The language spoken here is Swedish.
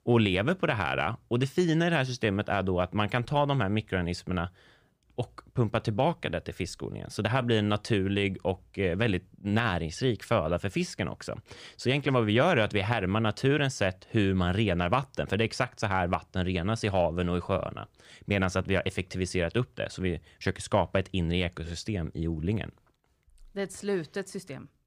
och lever på det här. Och det fina i det här systemet är då att man kan ta de här mikroorganismerna och pumpa tillbaka det till fiskodlingen. Så det här blir en naturlig och väldigt näringsrik föda för fisken också. Så egentligen vad vi gör är att vi härmar naturens sätt hur man renar vatten, för det är exakt så här vatten renas i haven och i sjöarna, medan att vi har effektiviserat upp det, så vi försöker skapa ett inre ekosystem i odlingen. Det är ett slutet system.